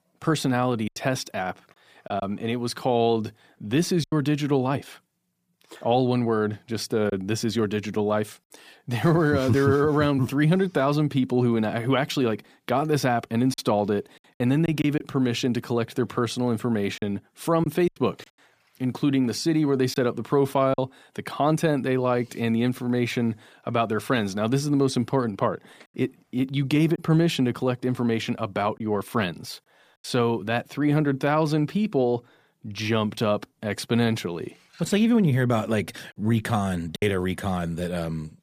Personality test app, um, and it was called "This is Your Digital Life." All one word. Just uh, "This is Your Digital Life." There were uh, there were around three hundred thousand people who in, who actually like got this app and installed it, and then they gave it permission to collect their personal information from Facebook, including the city where they set up the profile, the content they liked, and the information about their friends. Now, this is the most important part. It, it, you gave it permission to collect information about your friends so that 300,000 people jumped up exponentially. it's like even when you hear about like recon data recon that um,